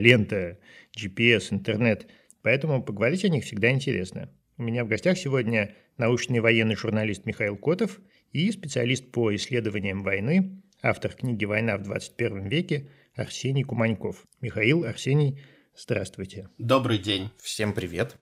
лента, GPS, интернет. Поэтому поговорить о них всегда интересно. У меня в гостях сегодня научный и военный журналист Михаил Котов и специалист по исследованиям войны, автор книги ⁇ Война в 21 веке ⁇ Арсений Куманьков. Михаил Арсений, здравствуйте. Добрый день, всем привет.